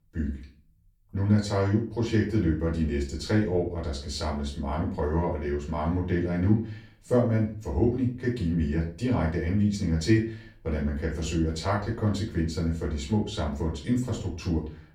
Byg. Nunatayuk-projektet løber de næste tre år, og der skal samles mange prøver og laves mange modeller endnu, før man forhåbentlig kan give mere direkte anvisninger til, hvordan man kan forsøge at takle konsekvenserne for de små samfunds infrastruktur,